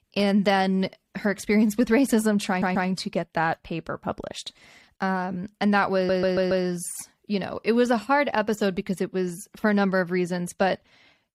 And then her experience with racism trying to get that paper published. Um, and that was, you know, it was a hard episode because it was for a number of reasons, but,